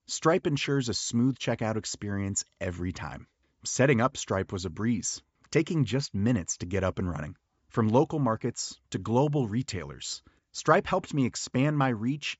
Stripe ensures a smooth checkout experience every time setting up stripe was a breeze taking just minutes to get up and running from local markets to global retailers stripe helped me expand my reach